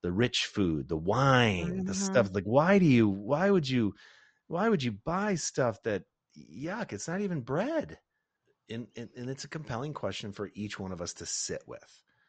the rich food, the wine, mm-hmm. the stuff like why do you why would you why would you buy stuff that yuck, it's not even bread. And, and, and it's a compelling question for each one of us to sit with.